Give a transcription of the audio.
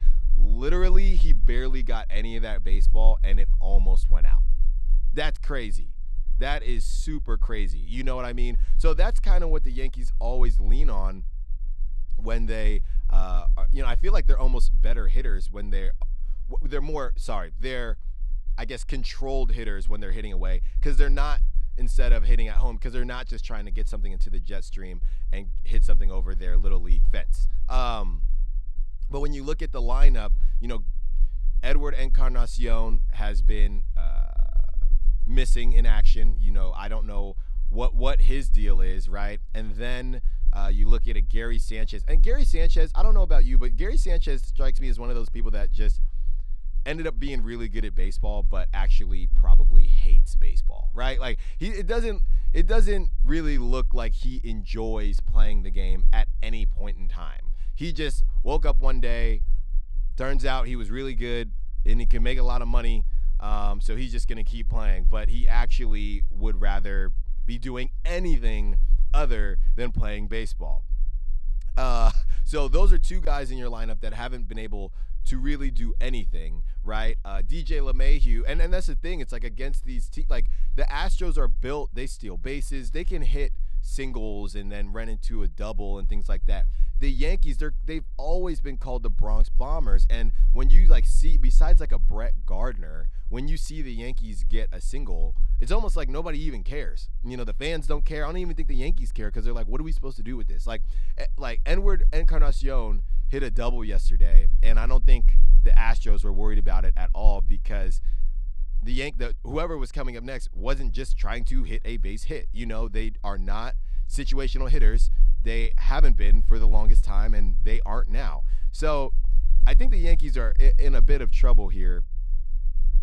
Literally, he barely got any of that baseball and it almost went out. That's crazy. That is super crazy. You know what I mean? So that's kind of what the Yankees always lean on when they, uh, are, you know, I feel like they're almost better hitters when they're, they're more, sorry, they're, I guess, controlled hitters when they're hitting away because they're not, instead of hitting at home, because they're not just trying to get something into the jet stream and hit something over their little league fence. Um, but when you look at the lineup, you know Edward Encarnacion has been uh, missing in action. You know I don't know what what his deal is, right? And then uh, you look at a Gary Sanchez, and Gary Sanchez. I don't know about you, but Gary Sanchez strikes me as one of those people that just ended up being really good at baseball but actually probably hates baseball right like he it doesn't it doesn't really look like he enjoys playing the game at any point in time he just woke up one day turns out he was really good and he can make a lot of money um so he's just going to keep playing but he actually would rather be doing anything other than playing baseball uh so those are two guys in your lineup that haven't been able to really do anything, right? Uh, DJ LeMayhew, and, and that's the thing, it's like against these teams, like the Astros are built, they steal bases, they can hit singles and then run into a double and things like that. The Yankees, they're, they've always been called the Bronx Bombers. And when you like see, besides like a Brett Gardner, when you see the Yankees get a single, it's almost like nobody even cares. You know, the fans don't care, I don't even think the Yankees care cuz they're like what are we supposed to do with this? Like like Enward Encarnacion hit a double yesterday and I don't think the Astros were worried about it at all because the Yank the whoever was coming up next wasn't just trying to hit a base hit. You know, they are not situational hitters. They haven't been for the longest time and they aren't now. So, I think the Yankees are in a bit of trouble here.